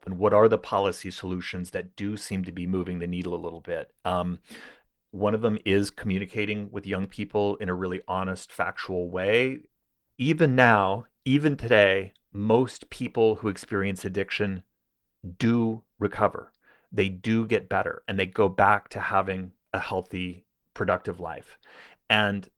and what are the policy solutions that do seem to be moving the needle a little bit. Um, one of them is communicating with young people in a really honest, factual way. Even now, even today, most people who experience addiction do recover, they do get better, and they go back to having a healthy, productive life. And